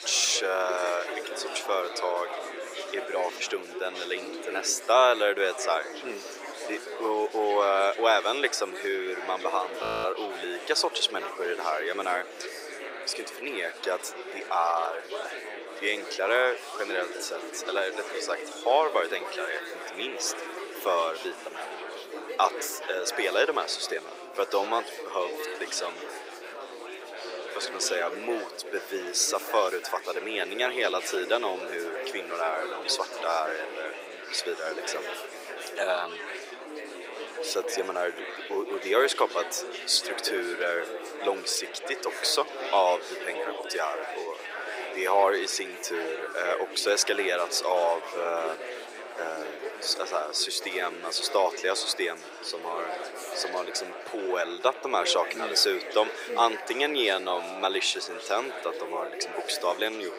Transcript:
uh, Vilket sorts företag, är bra för stunden eller inte nästa. Eller du vet, så här. Mm. Det, och, och, och även liksom hur man behandlar olika sorters människor i det här. Jag menar, vi ska inte förneka att det är, det är enklare generellt sett, eller rättare sagt har varit enklare, inte minst, för vita män att eh, spela i de här systemen. För att de har inte behövt liksom vad ska man säga, motbevisa förutfattade meningar hela tiden om hur kvinnor är eller om svarta är eller så vidare. Liksom. Um, så att jag menar, och Det har ju skapat strukturer långsiktigt också av hur pengar har gått i arv och det har i sin tur också eskalerats av system, alltså statliga system som har som har liksom påeldat de här sakerna mm. dessutom. Mm. Antingen genom malicious intent, att de har liksom bokstavligen